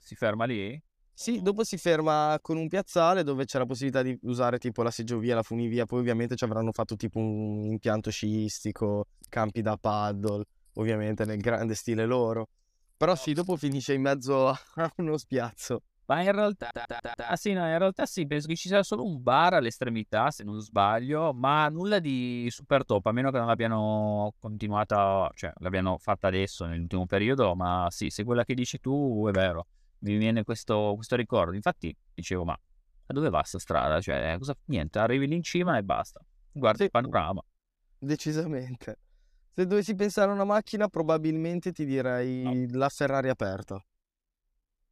Si ferma lì? Sì, dopo si ferma con un piazzale dove c'è la possibilità di usare tipo la seggiovia, la funivia Poi ovviamente ci avranno fatto tipo un impianto sciistico, campi da paddle, ovviamente nel grande stile loro Però oh. sì, dopo finisce in mezzo a uno spiazzo ma in realtà, sì, no, in realtà sì penso che ci sia solo un bar all'estremità se non sbaglio ma nulla di super top a meno che non l'abbiano continuata cioè l'abbiano fatta adesso nell'ultimo periodo ma sì se quella che dici tu è vero mi viene questo, questo ricordo infatti dicevo ma a dove va questa strada? cioè cosa, niente arrivi lì in cima e basta guarda sì, il panorama decisamente se dovessi pensare a una macchina probabilmente ti direi no. la Ferrari aperta